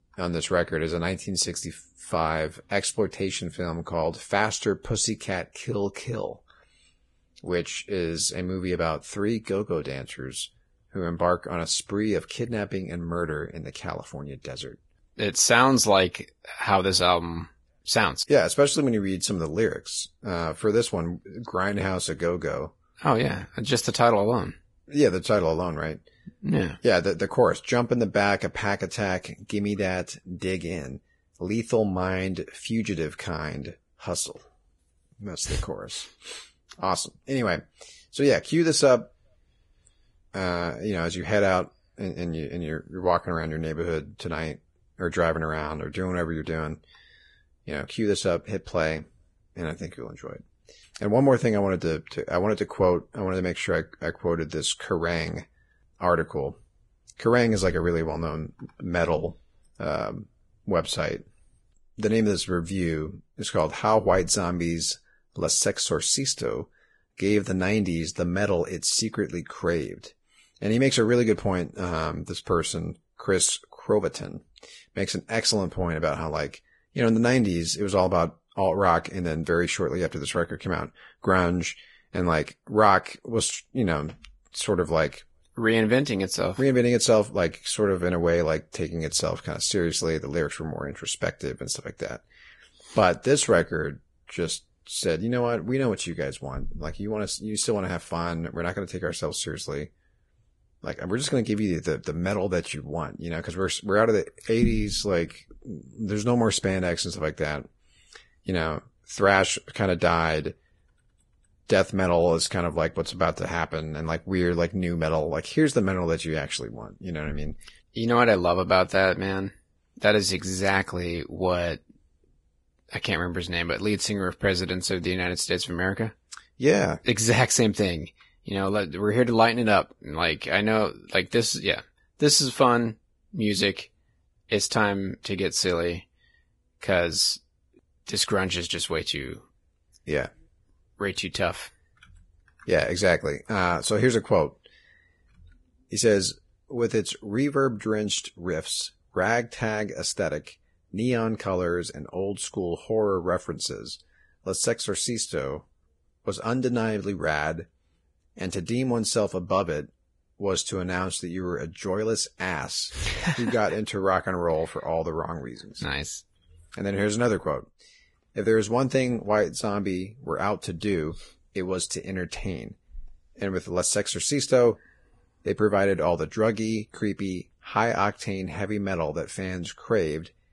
on this record is a 1965 exploitation film called faster pussycat kill kill which is a movie about three go-go dancers who embark on a spree of kidnapping and murder in the california desert it sounds like how this album sounds yeah especially when you read some of the lyrics uh for this one grindhouse a go-go oh yeah just the title alone yeah, the title alone, right? Yeah. Yeah, the, the chorus. Jump in the back, a pack attack, gimme that, dig in. Lethal mind, fugitive kind, hustle. That's the chorus. Awesome. Anyway, so yeah, cue this up. Uh, you know, as you head out and, and you and you're you're walking around your neighborhood tonight, or driving around, or doing whatever you're doing, you know, cue this up, hit play, and I think you'll enjoy it. And one more thing I wanted to, to, I wanted to quote, I wanted to make sure I, I quoted this Kerrang! article. Kerrang! is like a really well-known metal um, website. The name of this review is called, How White Zombies La Sexorcisto Gave the 90s the Metal It Secretly Craved. And he makes a really good point, um, this person, Chris Crovaton, makes an excellent point about how like, you know, in the 90s, it was all about alt rock and then very shortly after this record came out grunge and like rock was you know sort of like reinventing itself reinventing itself like sort of in a way like taking itself kind of seriously the lyrics were more introspective and stuff like that but this record just said you know what we know what you guys want like you want to you still want to have fun we're not going to take ourselves seriously like we're just going to give you the the metal that you want you know because we're we're out of the 80s like there's no more spandex and stuff like that you know thrash kind of died death metal is kind of like what's about to happen and like weird like new metal like here's the metal that you actually want you know what i mean you know what i love about that man that is exactly what i can't remember his name but lead singer of presidents of the united states of america yeah exact same thing you know we're here to lighten it up and like i know like this yeah this is fun music it's time to get silly because this grunge is just way too, yeah, way too tough. yeah, exactly. Uh, so here's a quote. he says, with its reverb-drenched riffs, ragtag aesthetic, neon colors, and old-school horror references, les was undeniably rad. and to deem oneself above it was to announce that you were a joyless ass who got into rock and roll for all the wrong reasons. nice. and then here's another quote. If there was one thing White Zombie were out to do, it was to entertain. And with less Sexorcisto, they provided all the druggy, creepy, high octane, heavy metal that fans craved,